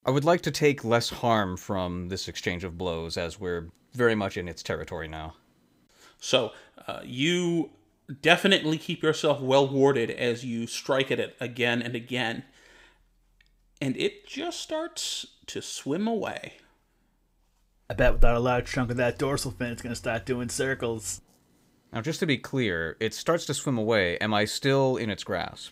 I would like to take less harm from this exchange of blows as we're very much in its territory now. So, uh, you definitely keep yourself well warded as you strike at it again and again. And it just starts to swim away. I bet without a large chunk of that dorsal fin, it's going to start doing circles. Now, just to be clear, it starts to swim away. Am I still in its